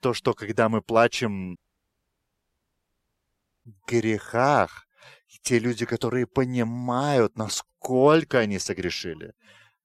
то, что когда мы плачем, грехах, и те люди, которые понимают, насколько они согрешили,